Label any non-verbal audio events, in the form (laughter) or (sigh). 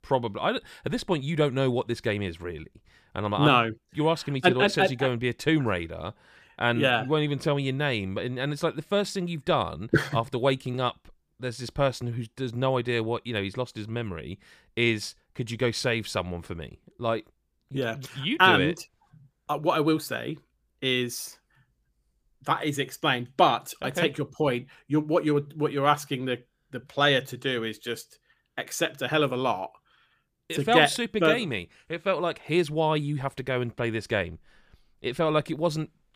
probably I don't... at this point you don't know what this game is really and i'm like I'm... no you're asking me to and, and, and, go and, and be a tomb raider and yeah. you won't even tell me your name and it's like the first thing you've done (laughs) after waking up there's this person who has no idea what you know he's lost his memory is could you go save someone for me like yeah you do and, it? Uh, what i will say is that is explained, but okay. I take your point. You're, what you're what you're asking the, the player to do is just accept a hell of a lot. It felt get, super but... gamey. It felt like here's why you have to go and play this game. It felt like it wasn't.